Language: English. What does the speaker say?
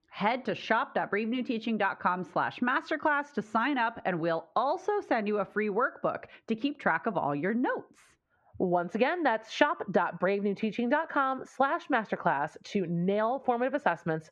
Head to shop.bravenewteaching.com slash masterclass to sign up, and we'll also send you a free workbook to keep track of all your notes. Once again, that's shop.bravenewteaching.com slash masterclass to nail formative assessments